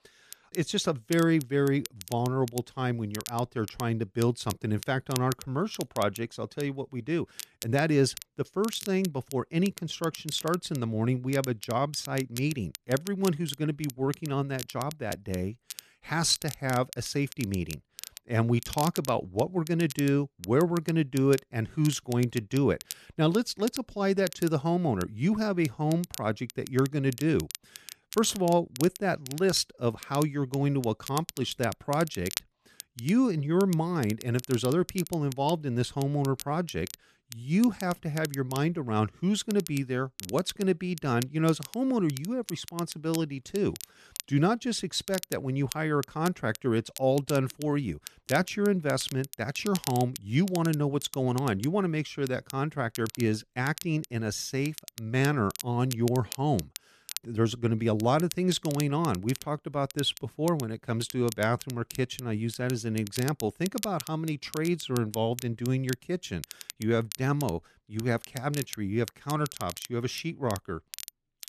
it's just a very very vulnerable time when you're out there trying to build something. In fact, on our commercial projects, I'll tell you what we do. And that is the first thing before any construction starts in the morning, we have a job site meeting. Everyone who's going to be working on that job that day has to have a safety meeting. And we talk about what we're going to do, where we're going to do it and who's going to do it. Now let's let's apply that to the homeowner. You have a home project that you're going to do. First of all, with that list of how you're going to accomplish that project, you in your mind and if there's other people involved in this homeowner project, you have to have your mind around who's going to be there, what's going to be done. You know, as a homeowner, you have responsibility too. Do not just expect that when you hire a contractor it's all done for you. That's your investment, that's your home, you want to know what's going on. You want to make sure that contractor is acting in a safe manner on your home. There's going to be a lot of things going on. We've talked about this before when it comes to a bathroom or kitchen. I use that as an example. Think about how many trades are involved in doing your kitchen. You have demo, you have cabinetry, you have countertops, you have a sheet rocker,